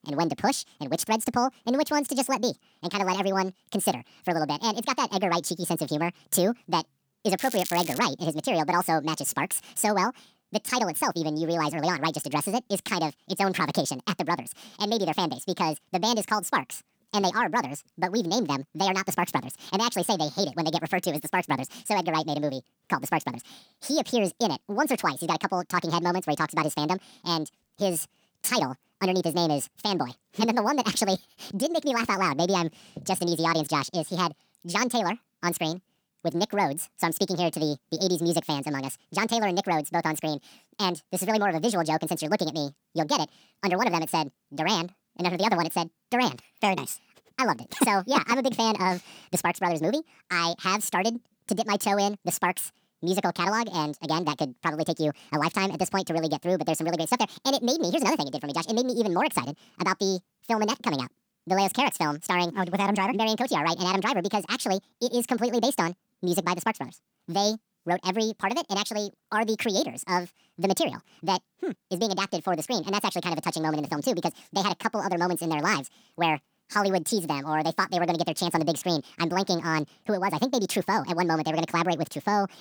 and when to push and which threads to pull and which ones to just let be and kind of let everyone consider for a little bit. And it's got that Edgar Wright cheeky sense of humor, too, that is appropriate for Edgar Wright and his material, but also matches Sparks so well. The title itself, even you realize early on, Wright just addresses it, is kind of its own provocation at the brothers and maybe their fan base because the band is called Sparks and they are brothers, but we've named them. They are not the Sparks brothers. And they actually say they hate it when they get referred to as the Sparks brothers. So Edgar Wright made a movie called the Sparks brothers. He appears in it once or twice. He's got a couple talking head moments where he talks about his fandom and his title. Underneath his name is Fanboy. And then the one that actually did make me laugh out loud, maybe I'm just an easy audience, Josh, is he had John Taylor on screen with Nick Rhodes. So I'm speaking here to the, the 80s music fans among us. John Taylor and Nick Rhodes both on screen. And this is really more of a visual joke. And since you're looking at me, you'll get it. Under one of them, it said Duran. And under the other one, it said Duran. Very nice. I loved it. So, yeah, I'm a big fan of the Sparks Brothers movie. I have started to dip my toe in the Sparks musical catalog. And again, that could probably take you a lifetime at this point to really get through, but there's some really great stuff there. And it made me, here's another thing it did for me, Josh. It made me even more excited about the film Annette coming out, the Leos Carrick's film starring. Oh, with Adam Driver? Marion Cotillard, right. And Adam Driver, because actually. It is completely based on music by the Sparks brothers. They wrote every part of it and actually are the creators of the material that hmm. is being adapted for the screen. And that's actually kind of a touching moment in the film, too, because they had a couple other moments in their lives where Hollywood teased them or they thought they were going to get their chance on the big screen. I'm blanking on. Who it was. I think maybe Truffaut at one moment. They were going to collaborate with Truffaut